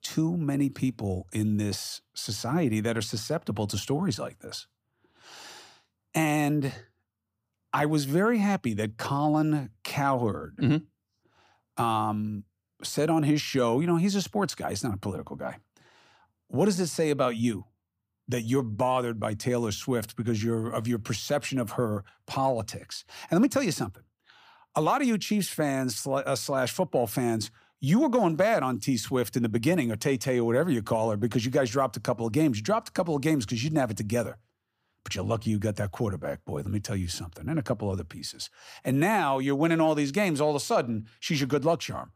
too many people in this society that are susceptible to stories like this. And I was very happy that Colin Cowherd mm-hmm. um, said on his show, you know, he's a sports guy, he's not a political guy. What does it say about you that you're bothered by Taylor Swift because you're, of your perception of her politics? And let me tell you something a lot of you Chiefs fans slash football fans. You were going bad on T Swift in the beginning, or Tay Tay, or whatever you call her, because you guys dropped a couple of games. You dropped a couple of games because you didn't have it together. But you're lucky you got that quarterback, boy. Let me tell you something, and a couple other pieces. And now you're winning all these games. All of a sudden, she's your good luck charm.